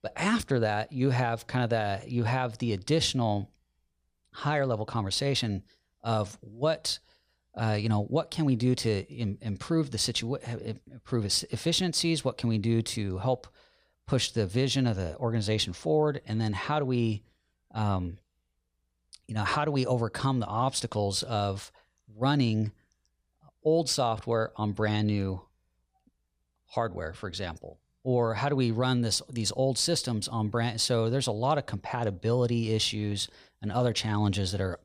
But after that, you have kind of that you have the additional. Higher level conversation of what uh, you know. What can we do to Im- improve the situ- improve efficiencies? What can we do to help push the vision of the organization forward? And then how do we, um, you know, how do we overcome the obstacles of running old software on brand new hardware, for example? Or how do we run this, these old systems on brand? So there's a lot of compatibility issues and other challenges that are